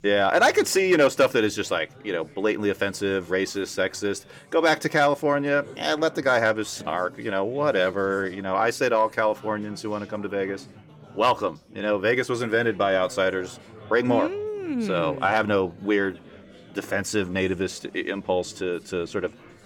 Yeah. And I could see, you know, stuff that is just like, you know, blatantly offensive, racist, sexist. Go back to California. and eh, let the guy have his snark, you know, whatever. You know, I say to all Californians who want to come to Vegas. Welcome. You know, Vegas was invented by outsiders. Bring more. Mm. So I have no weird defensive nativist impulse to, to sort of